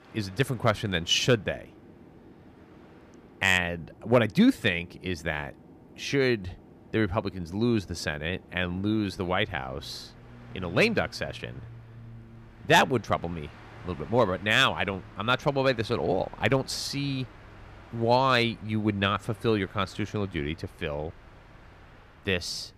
is a different question than should they? And what I do think is that should the Republicans lose the Senate and lose the White House in a lame duck session, that would trouble me a little bit more. But now I don't, I'm not troubled by this at all. I don't see why you would not fulfill your constitutional duty to fill this